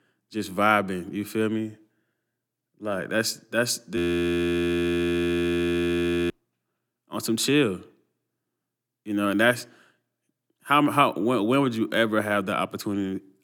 just vibing. You feel me? Like that's that's this on some chill you know and that's how How when, when would you ever have the